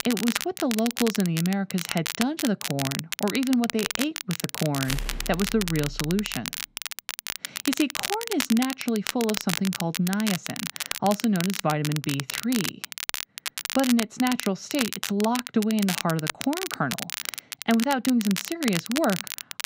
it was what the locals in the Americas had done to the corn, or even what they ate with the corn, that was the real solution. You see, corn is naturally full of something called niacin, also known as vitamin B3. But in its natural state, it's locked away in the heart of the corn kernel. And without doing some serious work,